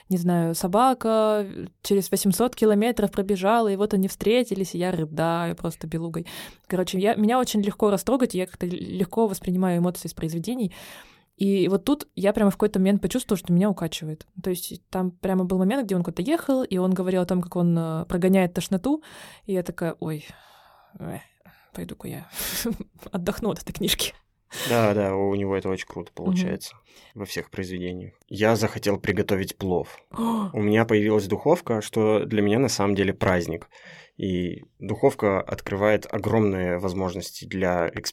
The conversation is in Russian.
не знаю, собака через 800 километров пробежала, и вот они встретились, и я рыбдаю просто белугой. Короче, я, меня очень легко растрогать, и я как-то легко воспринимаю эмоции из произведений. И вот тут я прямо в какой-то момент почувствовала, что меня укачивает. То есть там прямо был момент, где он куда-то ехал, и он говорил о том, как он э, прогоняет тошноту. И я такая: ой, э, пойду-ка я отдохну от этой книжки. Да, да, у него это очень круто получается угу. во всех произведениях. Я захотел приготовить плов. О! У меня появилась духовка, что для меня на самом деле праздник. И духовка открывает огромные возможности для